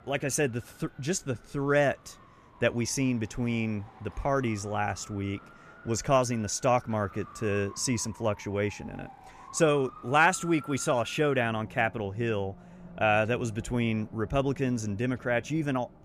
like I said, the th- just the threat that we have seen between the parties last week was causing the stock market to see some fluctuation in it. So last week we saw a showdown on Capitol Hill uh, that was between Republicans and Democrats. You even